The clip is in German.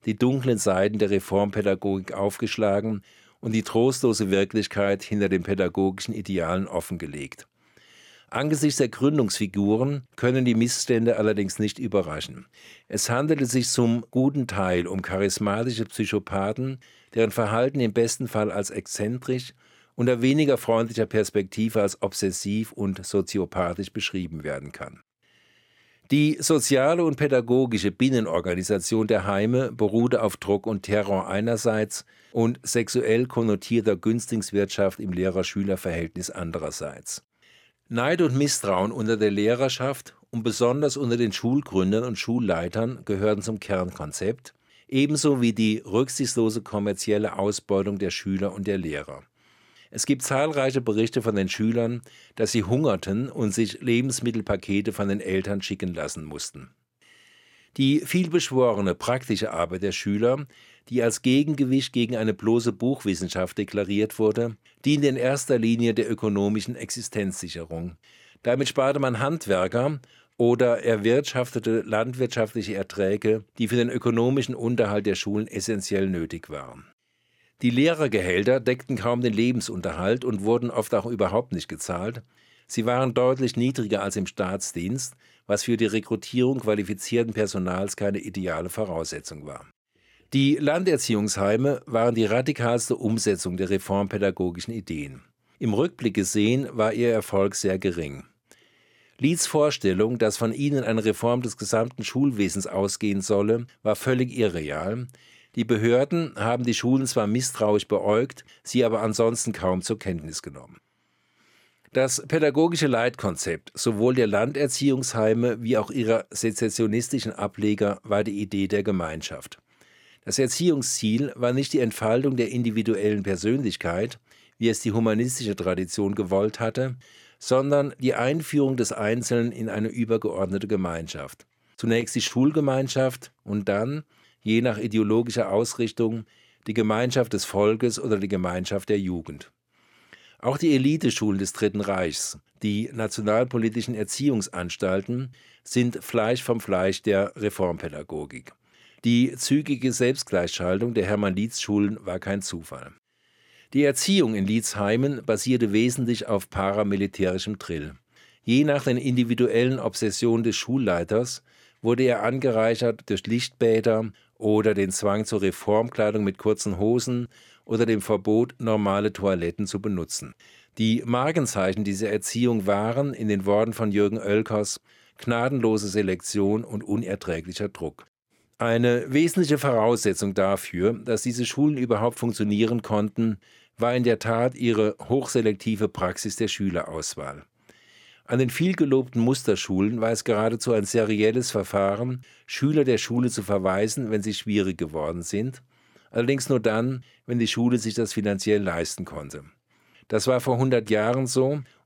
die dunklen Seiten der Reformpädagogik aufgeschlagen und die trostlose Wirklichkeit hinter den pädagogischen Idealen offengelegt. Angesichts der Gründungsfiguren können die Missstände allerdings nicht überraschen. Es handelte sich zum guten Teil um charismatische Psychopathen, deren Verhalten im besten Fall als exzentrisch, unter weniger freundlicher Perspektive als obsessiv und soziopathisch beschrieben werden kann. Die soziale und pädagogische Binnenorganisation der Heime beruhte auf Druck und Terror einerseits und sexuell konnotierter Günstlingswirtschaft im Lehrer-Schüler-Verhältnis andererseits. Neid und Misstrauen unter der Lehrerschaft und besonders unter den Schulgründern und Schulleitern gehören zum Kernkonzept, ebenso wie die rücksichtslose kommerzielle Ausbeutung der Schüler und der Lehrer. Es gibt zahlreiche Berichte von den Schülern, dass sie hungerten und sich Lebensmittelpakete von den Eltern schicken lassen mussten. Die vielbeschworene praktische Arbeit der Schüler, die als Gegengewicht gegen eine bloße Buchwissenschaft deklariert wurde, diente in erster Linie der ökonomischen Existenzsicherung. Damit sparte man Handwerker oder erwirtschaftete landwirtschaftliche Erträge, die für den ökonomischen Unterhalt der Schulen essentiell nötig waren. Die Lehrergehälter deckten kaum den Lebensunterhalt und wurden oft auch überhaupt nicht gezahlt, Sie waren deutlich niedriger als im Staatsdienst, was für die Rekrutierung qualifizierten Personals keine ideale Voraussetzung war. Die Landerziehungsheime waren die radikalste Umsetzung der reformpädagogischen Ideen. Im Rückblick gesehen war ihr Erfolg sehr gering. Leeds Vorstellung, dass von ihnen eine Reform des gesamten Schulwesens ausgehen solle, war völlig irreal. Die Behörden haben die Schulen zwar misstrauisch beäugt, sie aber ansonsten kaum zur Kenntnis genommen. Das pädagogische Leitkonzept sowohl der Landerziehungsheime wie auch ihrer sezessionistischen Ableger war die Idee der Gemeinschaft. Das Erziehungsziel war nicht die Entfaltung der individuellen Persönlichkeit, wie es die humanistische Tradition gewollt hatte, sondern die Einführung des Einzelnen in eine übergeordnete Gemeinschaft. Zunächst die Schulgemeinschaft und dann, je nach ideologischer Ausrichtung, die Gemeinschaft des Volkes oder die Gemeinschaft der Jugend. Auch die Eliteschulen des Dritten Reichs, die nationalpolitischen Erziehungsanstalten, sind Fleisch vom Fleisch der Reformpädagogik. Die zügige Selbstgleichschaltung der hermann lietz war kein Zufall. Die Erziehung in Lietzheimen basierte wesentlich auf paramilitärischem Drill. Je nach den individuellen Obsessionen des Schulleiters wurde er angereichert durch Lichtbäder, oder den Zwang zur Reformkleidung mit kurzen Hosen oder dem Verbot, normale Toiletten zu benutzen. Die Markenzeichen dieser Erziehung waren, in den Worten von Jürgen Oelkers, gnadenlose Selektion und unerträglicher Druck. Eine wesentliche Voraussetzung dafür, dass diese Schulen überhaupt funktionieren konnten, war in der Tat ihre hochselektive Praxis der Schülerauswahl. An den vielgelobten Musterschulen war es geradezu ein serielles Verfahren, Schüler der Schule zu verweisen, wenn sie schwierig geworden sind, allerdings nur dann, wenn die Schule sich das finanziell leisten konnte. Das war vor 100 Jahren so